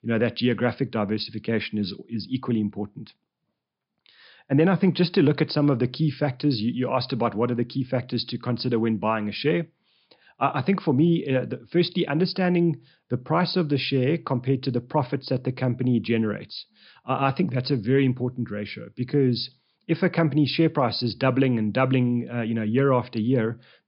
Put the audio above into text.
You know, that geographic diversification is, is equally important. And then I think just to look at some of the key factors, you, you asked about what are the key factors to consider when buying a share. Uh, I think for me, uh, the, firstly, understanding the price of the share compared to the profits that the company generates. Uh, I think that's a very important ratio because if a company's share price is doubling and doubling uh, you know, year after year,